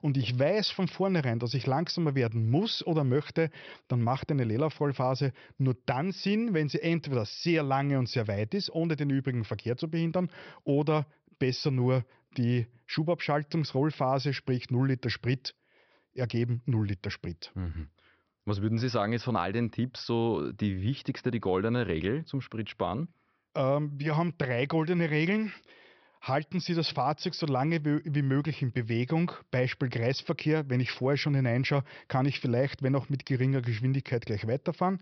und ich weiß von vornherein, dass ich langsamer werden muss oder möchte, dann macht eine Lehlaufrollphase nur dann Sinn, wenn sie entweder sehr lange und sehr weit ist, ohne den übrigen Verkehr zu behindern oder besser nur die Schubabschaltungsrollphase, sprich 0 Liter Sprit, ergeben 0 Liter Sprit. Mhm. Was würden Sie sagen, ist von all den Tipps so die wichtigste, die goldene Regel zum Spritsparen? Wir haben drei goldene Regeln. Halten Sie das Fahrzeug so lange wie möglich in Bewegung. Beispiel Kreisverkehr: Wenn ich vorher schon hineinschaue, kann ich vielleicht, wenn auch mit geringer Geschwindigkeit, gleich weiterfahren.